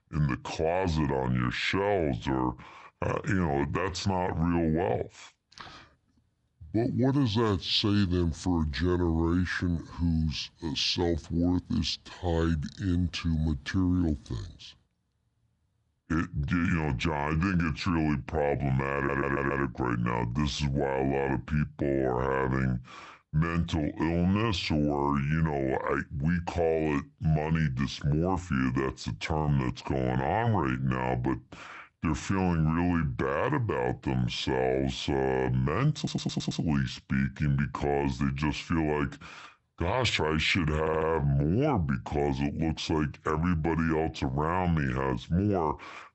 in the closet on your shelves or uh, you know that's not real wealth but what does that say then for a generation whose self-worth is tied into material things it, you know john i think it's really problematic right now this is why a lot of people are having mental illness or you know I, we call it money dysmorphia that's the term that's going on right now but they're feeling really bad about themselves uh, mentally speaking because they just feel like gosh i should have more because it looks like everybody else around me has more